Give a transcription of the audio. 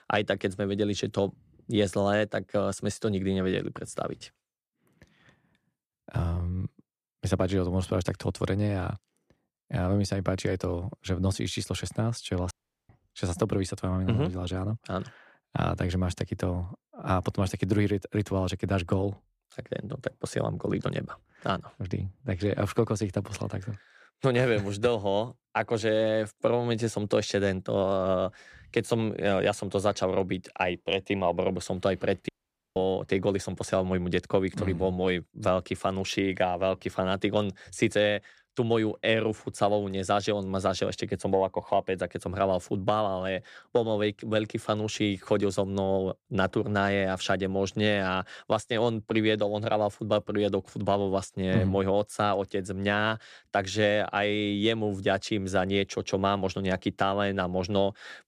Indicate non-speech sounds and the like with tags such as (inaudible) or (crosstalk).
aj tak, keď sme vedeli, že to je zlé, tak sme si to nikdy nevedeli predstaviť. Me um, sa páči, že o tom môžem takto otvorene a ja veľmi sa mi páči aj to, že v noci číslo 16, čo je vlastne že sa prvý sa tvoja mami narodila, mm-hmm. že áno. áno. A takže máš takýto, a potom máš taký druhý rit, rituál, že keď dáš gol, tak, tak posielam goly do neba. Áno. Vždy. Takže a už koľko si ich tam poslal takto? No neviem, už (laughs) dlho. Akože v prvom momente som to ešte dentro, keď som, ja som to začal robiť aj predtým, alebo robil som to aj predtým, tie goly som posielal môjmu detkovi, ktorý mm-hmm. bol môj veľký fanúšik a veľký fanatik. On síce tú moju éru futsalovú nezažil. On ma zažil ešte, keď som bol ako chlapec a keď som hralal futbal, ale bol veľký fanúši, chodil so mnou na turnaje a všade možne. A vlastne on priviedol, on hral futbal, priviedol k futbalu vlastne mm. môjho otca, otec mňa. Takže aj jemu vďačím za niečo, čo má, možno nejaký talent a možno,